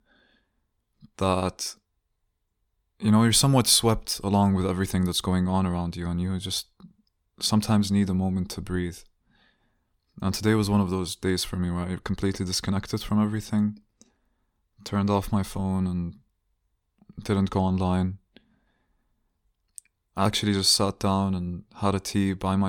That. You know, you're somewhat swept along with everything that's going on around you, and you just sometimes need a moment to breathe. And today was one of those days for me where I completely disconnected from everything, turned off my phone, and didn't go online. I actually just sat down and had a tea by